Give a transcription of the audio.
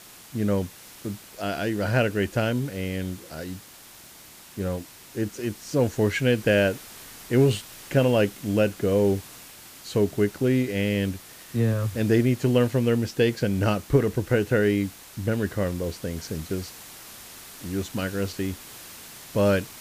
You know. But I, I had a great time and I, you know, it's it's so unfortunate that it was kind of like let go so quickly and yeah and they need to learn from their mistakes and not put a proprietary memory card on those things and just use microSD. But